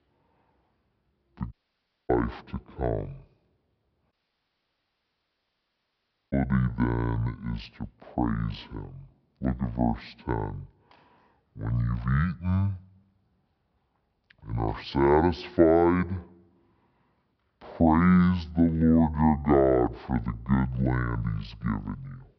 the life to come. responsibility then is to praise Him. Look at verse 10. When you've eaten and are satisfied, praise the Lord your God for the good land He's given you.